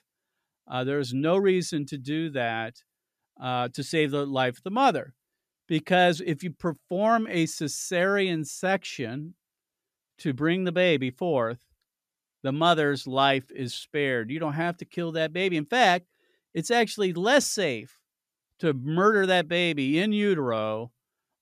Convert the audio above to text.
Uh, there is no reason to do that uh, to save the life of the mother, because if you perform a cesarean section to bring the baby forth, the mother's life is spared. You don't have to kill that baby. In fact, it's actually less safe. To murder that baby in utero